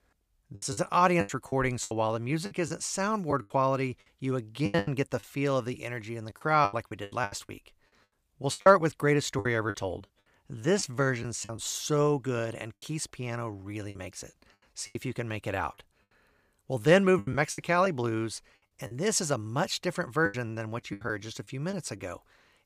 This is an audience recording, so while the music isn't soundboard quality, you again get the feel of the energy in the crowd like we did last week. We'll start with Greatest Story Ever Told. This version sounds so good, and Keith's piano really makes it. See if you can make it out. We'll then move to Mexicali Blues, and this is a much different version than what you heard just a few minutes ago.